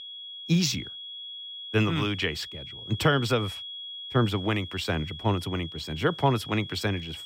easier than the hmm. Blue Jays' schedule in terms of. Terms of winning percentage, opponents' winning percentage. Their opponents' winning percentage is